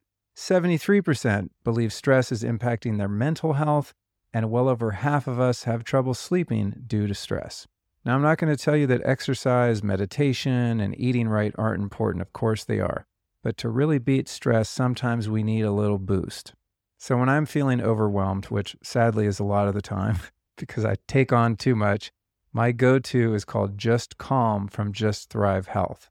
73% believe stress is impacting their mental health. And well over half of us have trouble sleeping due to stress. Now, I'm not going to tell you that exercise, meditation, and eating right aren't important. Of course they are. But to really beat stress, sometimes we need a little boost. So when I'm feeling overwhelmed, which sadly is a lot of the time because I take on too much, my go-to is called Just Calm from Just Thrive Health.